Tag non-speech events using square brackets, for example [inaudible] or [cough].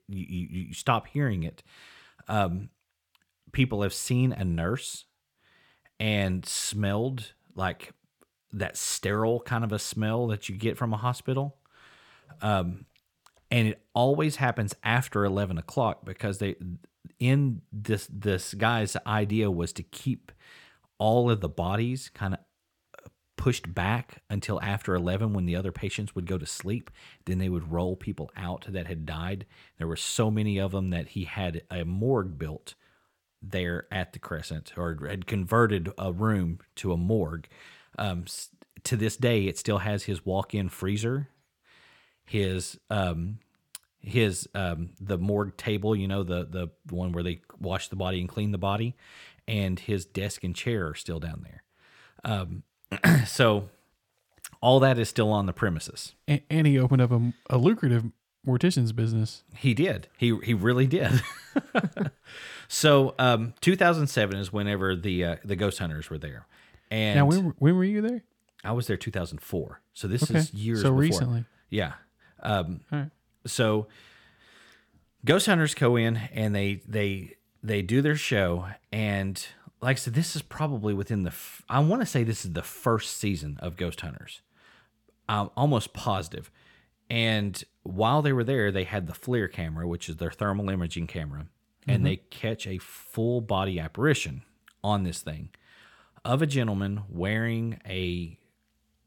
you, you stop hearing it. Um, people have seen a nurse and smelled like that sterile kind of a smell that you get from a hospital. Um, and it always happens after eleven o'clock because they. In this this guy's idea was to keep all of the bodies kind of pushed back until after eleven when the other patients would go to sleep. Then they would roll people out that had died. There were so many of them that he had a morgue built there at the Crescent, or had converted a room to a morgue. Um, to this day, it still has his walk-in freezer, his um. His, um, the morgue table, you know, the, the one where they wash the body and clean the body and his desk and chair are still down there. Um, [clears throat] so all that is still on the premises. And, and he opened up a, a lucrative morticians business. He did. He, he really did. [laughs] [laughs] so, um, 2007 is whenever the, uh, the ghost hunters were there. And now, when, when were you there? I was there 2004. So this okay. is years so before. Recently. Yeah. Um, all right. So, ghost hunters go in and they, they they do their show and like I said, this is probably within the f- I want to say this is the first season of Ghost Hunters, I'm almost positive. And while they were there, they had the FLIR camera, which is their thermal imaging camera, and mm-hmm. they catch a full body apparition on this thing of a gentleman wearing a